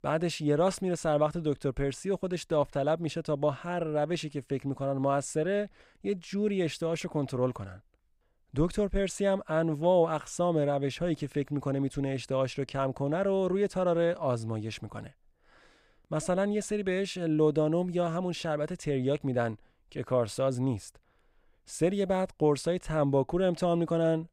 بعدش یه راست میره سر وقت دکتر پرسی و خودش داوطلب میشه تا با هر روشی که فکر میکنن موثره یه جوری اشتهاش رو کنترل کنن. دکتر پرسی هم انواع و اقسام روش هایی که فکر میکنه میتونه اشتهاش رو کم کنه رو, رو روی تاراره آزمایش میکنه. مثلا یه سری بهش لودانوم یا همون شربت تریاک میدن که کارساز نیست. سری بعد قرصای تنباکو رو امتحان میکنن